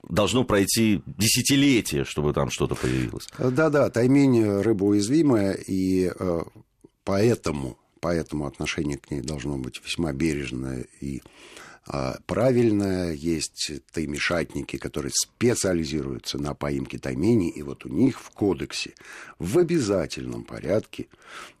должно пройти десятилетие, чтобы там что-то появилось. Да, да, Тайминь рыба и поэтому... Поэтому отношение к ней должно быть весьма бережное и а, правильное. Есть мешатники, которые специализируются на поимке таймений. И вот у них в кодексе в обязательном порядке